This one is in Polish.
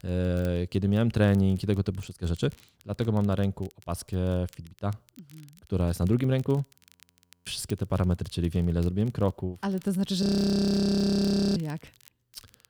kiedy miałem trening, i tego typu wszystkie rzeczy. Dlatego mam na ręku opaskę Fitbita, mhm. która jest na drugim ręku, wszystkie te parametry, czyli wiem, ile zrobiłem kroków. Ale to znaczy, że czy jak?